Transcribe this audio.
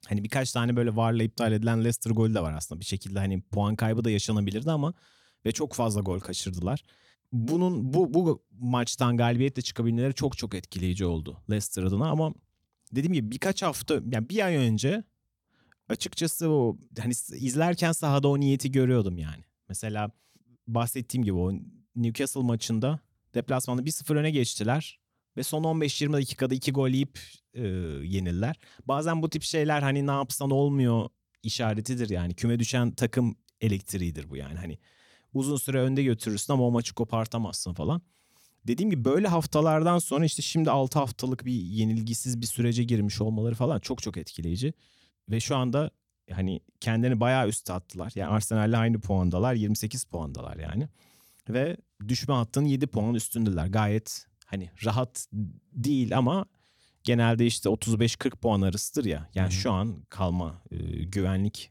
Hani birkaç tane böyle varla iptal edilen Leicester golü de var aslında. Bir şekilde hani puan kaybı da yaşanabilirdi ama ve çok fazla gol kaçırdılar. Bunun bu bu maçtan galibiyetle çıkabilmeleri çok çok etkileyici oldu Leicester adına ama dediğim gibi birkaç hafta yani bir ay önce açıkçası hani izlerken sahada o niyeti görüyordum yani. Mesela bahsettiğim gibi o Newcastle maçında deplasmanda 1-0 öne geçtiler. Ve son 15-20 dakikada iki gol yiyip e, Bazen bu tip şeyler hani ne yapsan olmuyor işaretidir yani. Küme düşen takım elektriğidir bu yani. Hani uzun süre önde götürürsün ama o maçı kopartamazsın falan. Dediğim gibi böyle haftalardan sonra işte şimdi 6 haftalık bir yenilgisiz bir sürece girmiş olmaları falan çok çok etkileyici. Ve şu anda hani kendilerini bayağı üst attılar. Yani Arsenal'le aynı puandalar 28 puandalar yani. Ve düşme hattının 7 puan üstündüler. Gayet Hani rahat değil ama genelde işte 35-40 puan arasıdır ya yani hmm. şu an kalma e, güvenlik